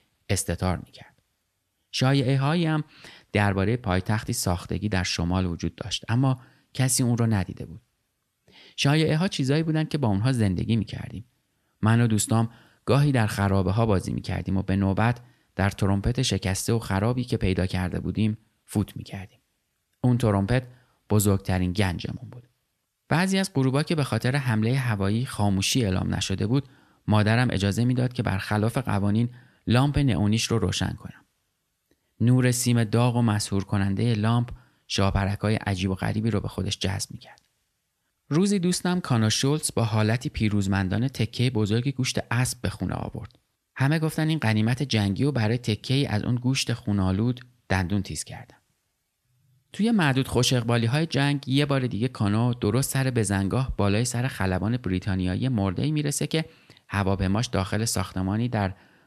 استتار میکرد شایعه هایی درباره پایتختی ساختگی در شمال وجود داشت اما کسی اون رو ندیده بود شایعه ها چیزایی بودند که با اونها زندگی میکردیم من و دوستام گاهی در خرابه ها بازی میکردیم و به نوبت در ترومپت شکسته و خرابی که پیدا کرده بودیم فوت میکردیم اون ترومپت بزرگترین گنجمون بود بعضی از غروبا که به خاطر حمله هوایی خاموشی اعلام نشده بود مادرم اجازه میداد که برخلاف قوانین لامپ نئونیش رو روشن کنم. نور سیم داغ و مسهور کننده لامپ شاپرک عجیب و غریبی رو به خودش جذب می کرد. روزی دوستم کانا شولتس با حالتی پیروزمندانه تکه بزرگ گوشت اسب به خونه آورد. همه گفتن این قنیمت جنگی و برای تکه ای از اون گوشت خونالود دندون تیز کردم. توی معدود خوش اقبالی های جنگ یه بار دیگه کانا درست سر به زنگاه بالای سر خلبان بریتانیایی مردهی میرسه که هوا ماش داخل ساختمانی در